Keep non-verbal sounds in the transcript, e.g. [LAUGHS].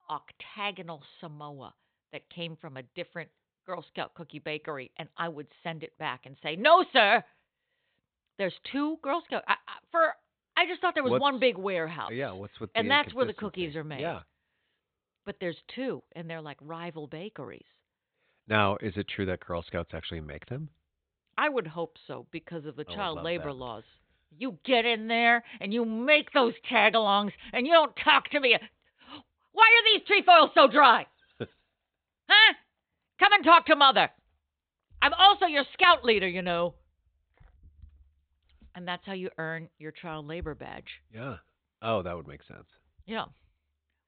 octagonal Samoa that came from a different. Girl Scout Cookie Bakery, and I would send it back and say, "No, sir. There's two Girl Scout for. I just thought there was what's, one big warehouse. Yeah, what's with the and that's where the cookies are made. Yeah, but there's two, and they're like rival bakeries. Now, is it true that Girl Scouts actually make them? I would hope so, because of the oh, child labor that. laws. You get in there and you make those tagalongs, and you don't talk to me. Why are these trefoils so dry? [LAUGHS] huh? Come and talk to mother. I'm also your scout leader, you know. And that's how you earn your child labor badge. Yeah. Oh, that would make sense. Yeah.